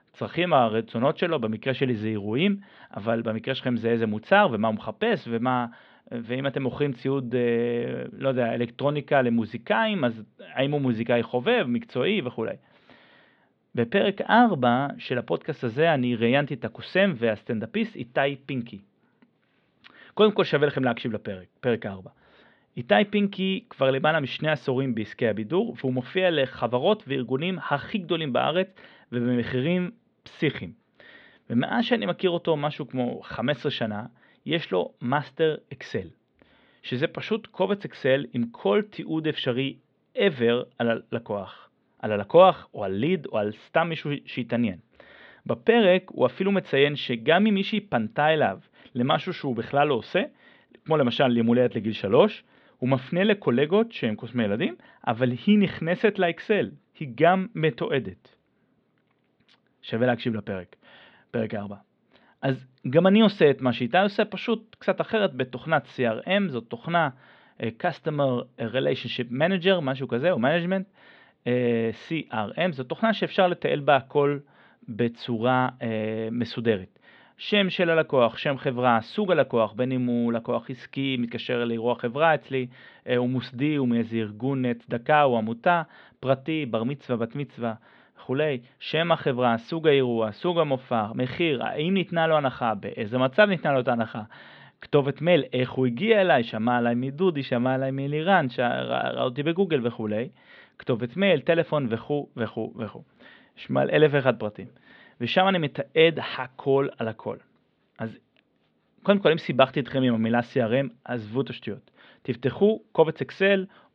הרצונות שלו, במקרה שלי זה אירועים, אבל במקרה שלכם זה איזה מוצר ומה הוא מחפש, ומה, ואם אתם מוכרים ציוד, לא יודע, אלקטרוניקה למוזיקאים, אז האם הוא מוזיקאי חובב, מקצועי וכולי. בפרק 4 של הפודקאסט הזה אני ראיינתי את הקוסם והסטנדאפיסט איתי פינקי. קודם כל שווה לכם להקשיב לפרק, פרק 4. איתי פינקי כבר למעלה משני עשורים בעסקי הבידור והוא מופיע לחברות וארגונים הכי גדולים בארץ ובמחירים פסיכיים. ומאז שאני מכיר אותו משהו כמו 15 שנה, יש לו מאסטר אקסל, שזה פשוט קובץ אקסל עם כל תיעוד אפשרי ever על הלקוח, על הלקוח או על ליד או על סתם מישהו שהתעניין. בפרק הוא אפילו מציין שגם אם מישהי פנתה אליו למשהו שהוא בכלל לא עושה, כמו למשל ימולדת לגיל שלוש, הוא מפנה לקולגות שהם קוסמי ילדים, אבל היא נכנסת לאקסל, היא גם מתועדת. שווה להקשיב לפרק, פרק 4. אז גם אני עושה את מה שהיא עושה, פשוט קצת אחרת, בתוכנת CRM, זאת תוכנה uh, Customer Relationship Manager, משהו כזה, או Management uh, CRM, זאת תוכנה שאפשר לתעל בה הכל בצורה uh, מסודרת. שם של הלקוח, שם חברה, סוג הלקוח, בין אם הוא לקוח עסקי, מתקשר לאירוע חברה אצלי, הוא מוסדי, הוא מאיזה ארגון צדקה או עמותה, פרטי, בר מצווה, בת מצווה, וכולי. שם החברה, סוג האירוע, סוג המופע, מחיר, האם ניתנה לו הנחה, באיזה מצב ניתנה לו את ההנחה. כתובת מייל, איך הוא הגיע אליי, שמע עליי מדודי, שמע עליי מאלירן, שראה אותי בגוגל וכולי. כתובת מייל, טלפון וכו' וכו' וכו'. יש מעל אלף ואחד פרטים. ושם אני מתעד הכל על הכל. אז קודם כל, אם סיבכתי אתכם עם המילה CRM, עזבו את השטויות. תפתחו קובץ אקסל